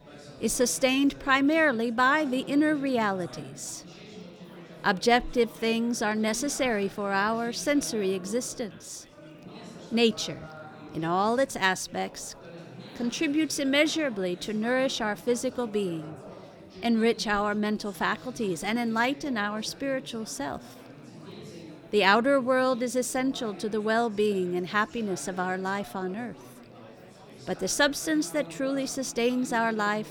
is sustained primarily by the inner realities. Objective things are necessary for our sensory existence. Nature, in all its aspects contributes immeasurably to nourish our physical being enrich our mental faculties and enlighten our spiritual self the outer world is essential to the well-being and happiness of our life on earth but the substance that truly sustains our